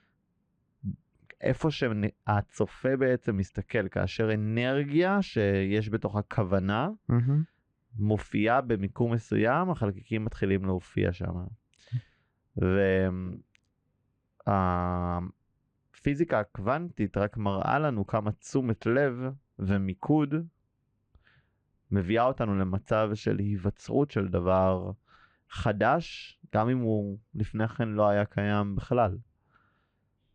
איפה שהצופה בעצם מסתכל, כאשר אנרגיה שיש בתוך הכוונה mm-hmm. מופיעה במיקום מסוים, החלקיקים מתחילים להופיע שם. Mm-hmm. והפיזיקה הקוונטית רק מראה לנו כמה תשומת לב ומיקוד מביאה אותנו למצב של היווצרות של דבר חדש, גם אם הוא לפני כן לא היה קיים בכלל.